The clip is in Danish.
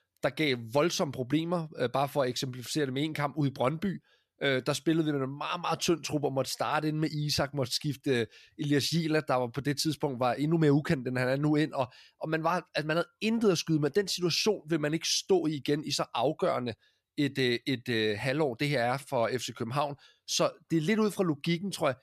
der gav voldsomme problemer, bare for at eksemplificere det med en kamp ude i Brøndby, der spillede vi med en meget, meget tynd trup, og måtte starte ind med Isak, måtte skifte Elias Gila, der var på det tidspunkt var endnu mere ukendt, end han er nu ind. Og man var, at man havde intet at skyde med. Den situation vil man ikke stå i igen i så afgørende et, et, et halvår, det her er for FC København. Så det er lidt ud fra logikken, tror jeg.